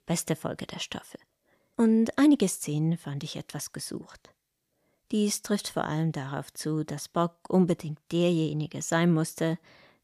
beste Folge der Stoffe. Und einige Szenen fand ich etwas gesucht. Dies trifft vor allem darauf zu, dass Bock unbedingt derjenige sein musste,